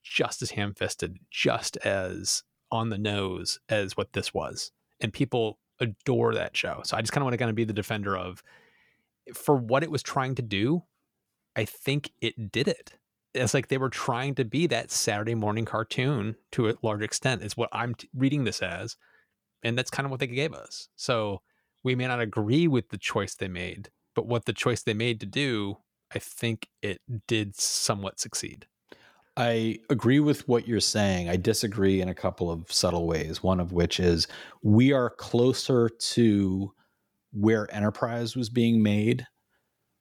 just as ham-fisted just as on the nose as what this was and people adore that show so i just kind of want to kind of be the defender of for what it was trying to do i think it did it it's like they were trying to be that Saturday morning cartoon to a large extent, is what I'm t- reading this as. And that's kind of what they gave us. So we may not agree with the choice they made, but what the choice they made to do, I think it did somewhat succeed. I agree with what you're saying. I disagree in a couple of subtle ways, one of which is we are closer to where Enterprise was being made